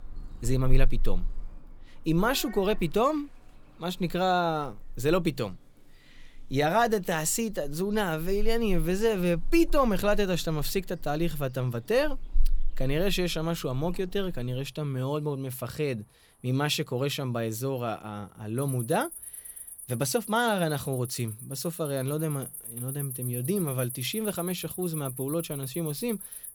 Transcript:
זה עם המילה פתאום. אם משהו קורה פתאום, מה שנקרא, זה לא פתאום. ירדת, עשית, תזונה, ועליינים, וזה, ופתאום החלטת שאתה מפסיק את התהליך ואתה מוותר. כנראה שיש שם משהו עמוק יותר, כנראה שאתה מאוד מאוד מפחד ממה שקורה שם באזור הלא ה- ה- ה- מודע. ובסוף, מה הרי אנחנו רוצים? בסוף הרי, אני לא יודע אם לא יודע, אתם יודעים, אבל 95% מהפעולות שאנשים עושים,